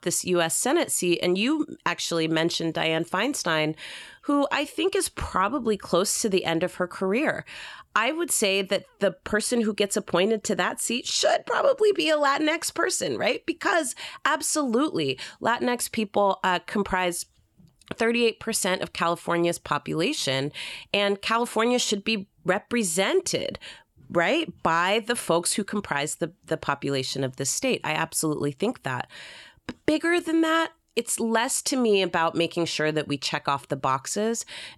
this US Senate seat, and you actually mentioned Dianne Feinstein, who I think is probably close to the end of her career. I would say that the person who gets appointed to that seat should probably be a Latinx person, right? Because absolutely, Latinx people uh, comprise 38% of California's population, and California should be represented, right, by the folks who comprise the, the population of the state. I absolutely think that. But bigger than that, it's less to me about making sure that we check off the boxes